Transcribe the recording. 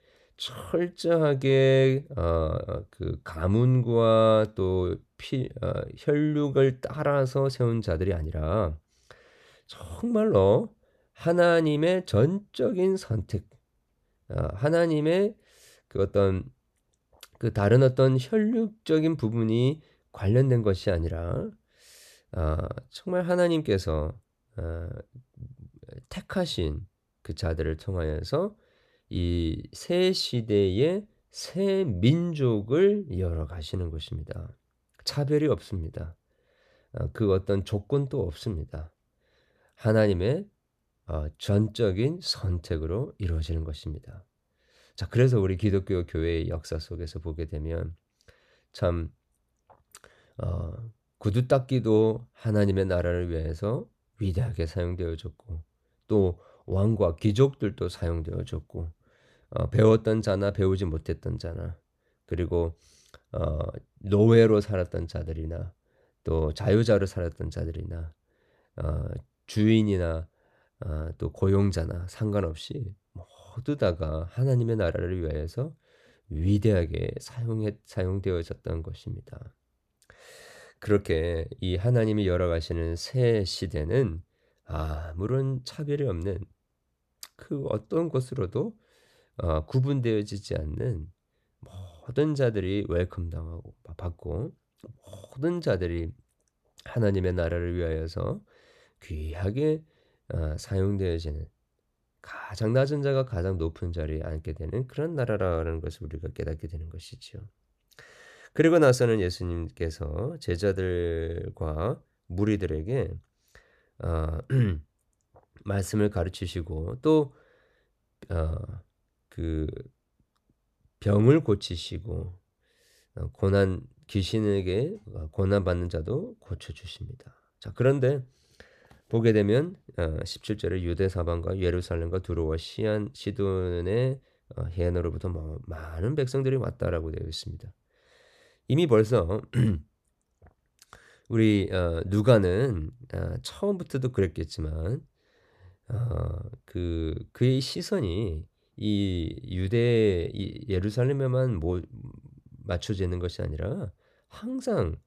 철저하게 어, 그 가문과 또피 어~ 혈육을 따라서 세운 자들이 아니라 정말로 하나님의 전적인 선택 어~ 하나님의 그 어떤 그 다른 어떤 혈육적인 부분이 관련된 것이 아니라 어, 정말 하나님께서 어~ 택하신 그 자들을 통하여서 이새 시대의 새 민족을 열어가시는 것입니다. 차별이 없습니다. 그 어떤 조건도 없습니다. 하나님의 전적인 선택으로 이루어지는 것입니다. 자, 그래서 우리 기독교 교회의 역사 속에서 보게 되면 참 어, 구두닦기도 하나님의 나라를 위해서 위대하게 사용되어졌고 또 왕과 귀족들도 사용되어졌고. 어, 배웠던 자나 배우지 못했던 자나 그리고 어, 노예로 살았던 자들이나 또 자유자로 살았던 자들이나 어, 주인이나 어, 또 고용자나 상관없이 모두다가 하나님의 나라를 위하여서 위대하게 사용해 사용되어졌던 것입니다. 그렇게 이 하나님이 열어가시는 새 시대는 아무런 차별이 없는 그 어떤 것으로도 어, 구분되어지지 않는 모든 자들이 웰컴 당하고 받고 모든 자들이 하나님의 나라를 위하여서 귀하게 어, 사용되어지는 가장 낮은 자가 가장 높은 자리에 앉게 되는 그런 나라라는 것을 우리가 깨닫게 되는 것이지요. 그리고 나서는 예수님께서 제자들과 무리들에게 어, 말씀을 가르치시고 또. 어, 그 병을 고치시고 고난 겪신에게 고난 받는 자도 고쳐 주십니다. 자, 그런데 보게 되면 어 17절에 유대 사방과 예루살렘과 두루와 시안 시돈의 어 해안으로부터 많은 백성들이 왔다라고 되어 있습니다. 이미 벌써 우리 누가는 처음부터도 그랬겠지만 그 그의 시선이 이 유대 이 예루살렘에만 뭐 맞춰지는 것이 아니라 항상